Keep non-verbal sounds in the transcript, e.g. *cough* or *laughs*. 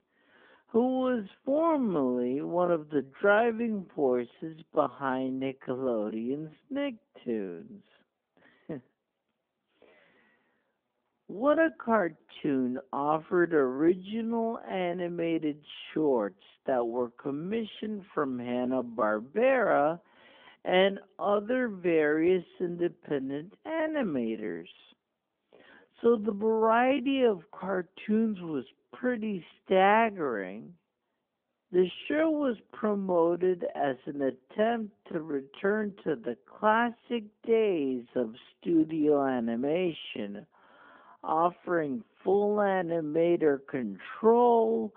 Who was formerly one of the driving forces behind Nickelodeon's Nicktoons? *laughs* what a Cartoon offered original animated shorts that were commissioned from Hanna-Barbera and other various independent animators. So the variety of cartoons was pretty staggering. The show was promoted as an attempt to return to the classic days of studio animation, offering full animator control,